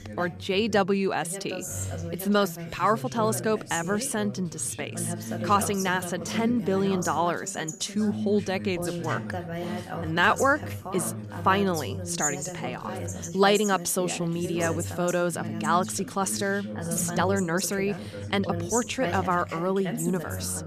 or jwst it's the most powerful telescope ever sent into space costing nasa $10 billion and two whole decades of work and that work is finally starting to pay off, lighting up social media with photos of a galaxy cluster, a stellar nursery, and a portrait of our early universe,